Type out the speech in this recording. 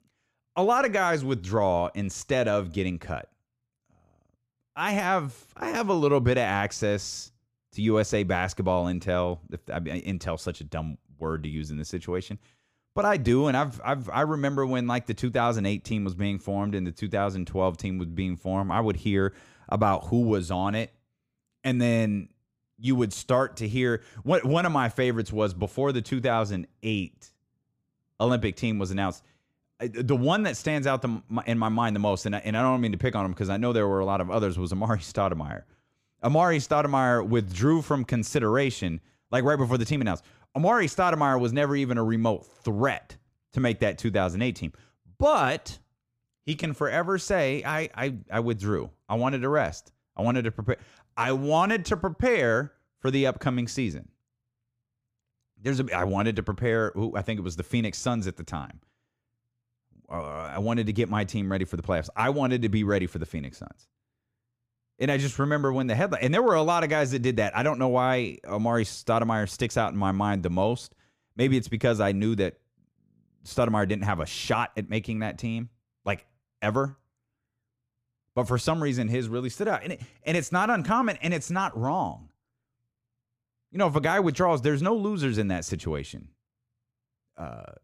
a lot of guys withdraw instead of getting cut i have I have a little bit of access to USA basketball Intel if I mean, Intel's such a dumb Word to use in this situation, but I do. And I've, I've, I remember when like the 2008 team was being formed and the 2012 team was being formed, I would hear about who was on it. And then you would start to hear what one of my favorites was before the 2008 Olympic team was announced. The one that stands out the, in my mind the most, and I, and I don't mean to pick on him because I know there were a lot of others, was Amari Stodemeyer. Amari Stodemeyer withdrew from consideration like right before the team announced amari stademeyer was never even a remote threat to make that 2018 but he can forever say I, I, I withdrew i wanted to rest i wanted to prepare i wanted to prepare for the upcoming season There's a, i wanted to prepare ooh, i think it was the phoenix suns at the time uh, i wanted to get my team ready for the playoffs i wanted to be ready for the phoenix suns and I just remember when the headline, and there were a lot of guys that did that. I don't know why Omari Stoudemire sticks out in my mind the most. Maybe it's because I knew that Stoudemire didn't have a shot at making that team, like ever. But for some reason, his really stood out, and it, and it's not uncommon, and it's not wrong. You know, if a guy withdraws, there's no losers in that situation. Uh